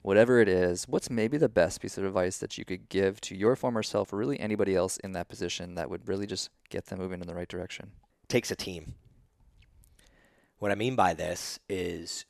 Whatever it is, what's maybe the best piece of advice that you could give to your former self or really anybody else in that position that would really just get them moving in the right direction? Takes a team. What I mean by this is